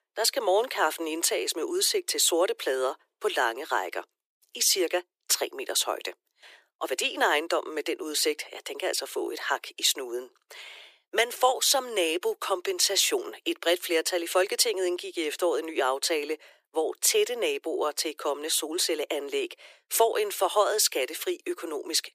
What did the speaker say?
Der skal morgenkaffen indtages med udsigt til sorte plader på lange rækker i cirka 3 meters højde. Og værdien af ejendommen med den udsigt, at ja, den kan altså få et hak i snuden. Man får som nabo kompensation. Et bredt flertal i Folketinget indgik i efteråret en ny aftale, hvor tætte naboer til kommende solcelleanlæg får en forhøjet skattefri økonomisk